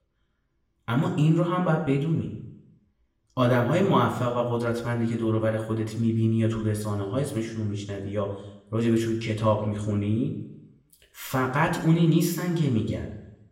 اما این رو هم باید بدونی. آدم های موفق و قدرتمندی که دور بر خودت میبینی یا تو رسانه های اسمشون رو میشنوی یا راجع بهشون کتاب میخونی فقط اونی نیستن که میگن.